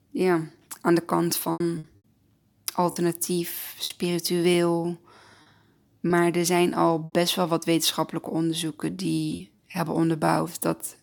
ja, aan de kant van alternatief, spiritueel. Maar er zijn al best wel wat wetenschappelijke onderzoeken die hebben onderbouwd dat